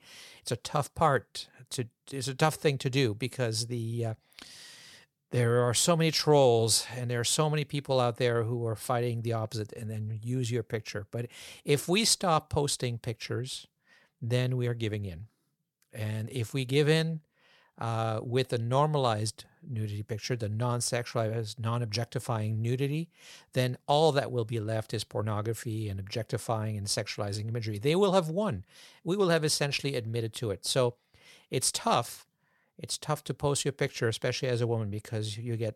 It's a tough part. To, it's a tough thing to do because the uh, there are so many trolls and there are so many people out there who are fighting the opposite and then use your picture. But if we stop posting pictures, then we are giving in. And if we give in, uh, with a normalized nudity picture, the non-sexualized, non-objectifying nudity, then all that will be left is pornography and objectifying and sexualizing imagery. They will have won. We will have essentially admitted to it. So, it's tough. It's tough to post your picture, especially as a woman, because you get